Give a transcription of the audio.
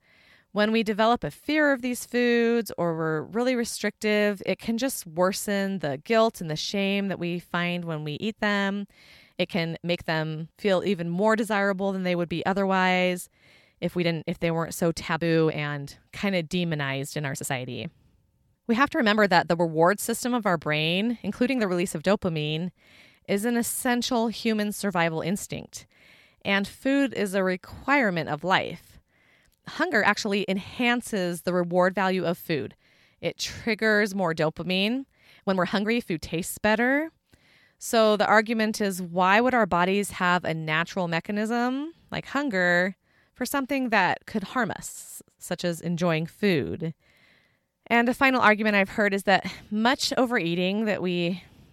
When we develop a fear of these foods or we're really restrictive, it can just worsen the guilt and the shame that we find when we eat them. It can make them feel even more desirable than they would be otherwise. If we didn't if they weren't so taboo and kind of demonized in our society. We have to remember that the reward system of our brain, including the release of dopamine, is an essential human survival instinct. And food is a requirement of life. Hunger actually enhances the reward value of food. It triggers more dopamine. When we're hungry, food tastes better. So, the argument is why would our bodies have a natural mechanism like hunger for something that could harm us, such as enjoying food? And a final argument I've heard is that much overeating that we